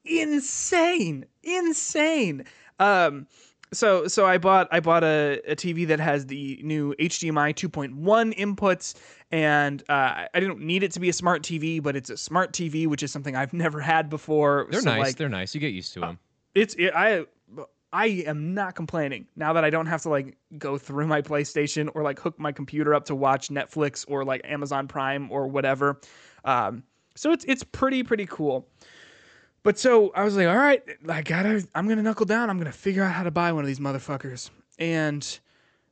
insane insane um so so i bought i bought a, a tv that has the new hdmi 2.1 inputs and uh i didn't need it to be a smart tv but it's a smart tv which is something i've never had before they're so, nice like, they're nice you get used to uh, them it's it, i i am not complaining now that i don't have to like go through my playstation or like hook my computer up to watch netflix or like amazon prime or whatever um so it's it's pretty, pretty cool. But so I was like, all right, I gotta I'm gonna knuckle down, I'm gonna figure out how to buy one of these motherfuckers. And